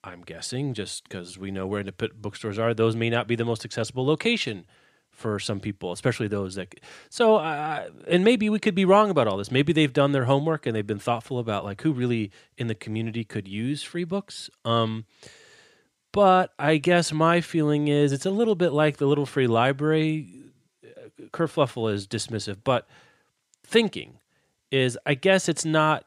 I'm guessing just because we know where independent bookstores are, those may not be the most accessible location. For some people, especially those that. So, uh, and maybe we could be wrong about all this. Maybe they've done their homework and they've been thoughtful about like who really in the community could use free books. Um, but I guess my feeling is it's a little bit like the little free library. Kerfluffle is dismissive, but thinking is, I guess it's not,